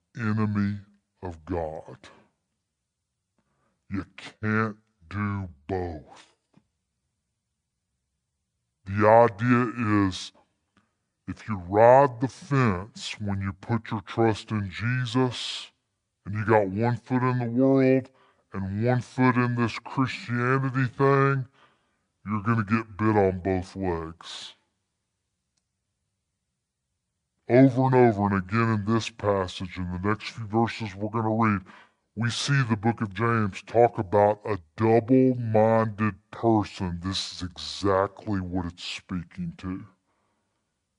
enemy of God. You can't do both. The idea is if you ride the fence when you put your trust in Jesus and you got one foot in the world and one foot in this Christianity thing, you're going to get bit on both legs. Over and over, and again in this passage, in the next few verses we're going to read, we see the book of James talk about a double minded person. This is exactly what it's speaking to.